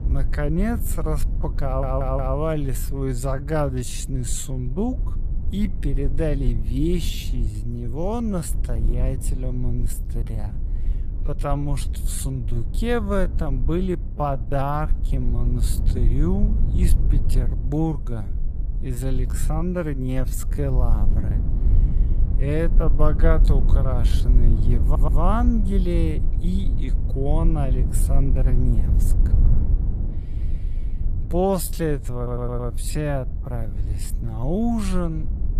наконец распаковали свой загадочный сундук и передали вещи из него настоятелю монастыря, потому что в сундуке в этом были подарки монастырю из Петербурга, из Александра Невской лавры. Это богато украшенные Евангелие и икона Александра Невского. После этого все отправились на ужин